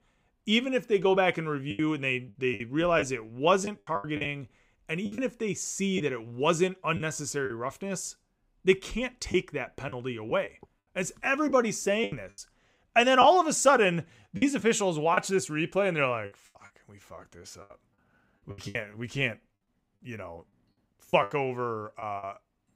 Even if they go back and review and they, they realize it wasn't targeting, and even if they see that it wasn't unnecessary roughness, they can't take that penalty away. As everybody's saying this. And then all of a sudden, these officials watch this replay and they're like, fuck, we fucked this up. We can't we can't, you know, fuck over uh,